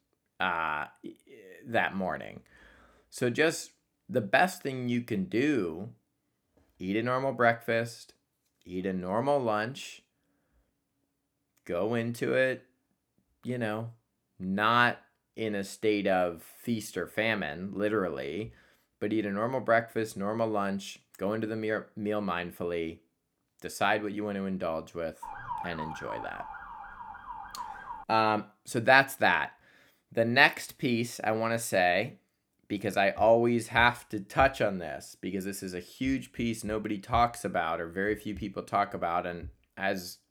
that morning. So, just the best thing you can do, eat a normal breakfast, eat a normal lunch go into it you know not in a state of feast or famine literally but eat a normal breakfast normal lunch go into the meal mindfully decide what you want to indulge with and enjoy that um, so that's that the next piece i want to say because i always have to touch on this because this is a huge piece nobody talks about or very few people talk about and as